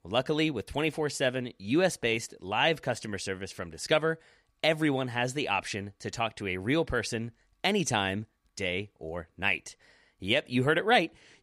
luckily with 24-7 us-based live customer service from discover Everyone has the option to talk to a real person anytime, day or night. Yep, you heard it right.